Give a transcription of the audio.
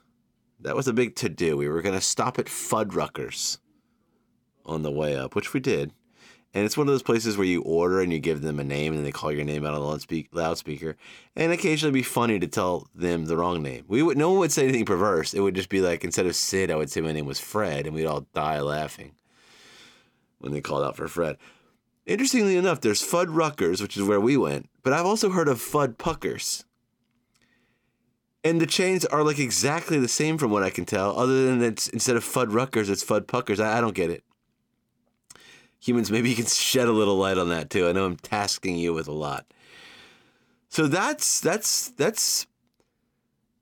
That was a big to do. We were gonna stop at Fudrucker's on the way up, which we did. And it's one of those places where you order and you give them a name and then they call your name out on the loudspea- loudspeaker. And occasionally it'd be funny to tell them the wrong name. We would no one would say anything perverse. It would just be like instead of Sid, I would say my name was Fred and we'd all die laughing when they called out for Fred. Interestingly enough, there's Ruckers, which is where we went, but I've also heard of Fudd Puckers. And the chains are like exactly the same from what I can tell, other than it's instead of Ruckers, it's Fudd Puckers. I, I don't get it. Humans, maybe you can shed a little light on that too. I know I'm tasking you with a lot. So that's, that's, that's,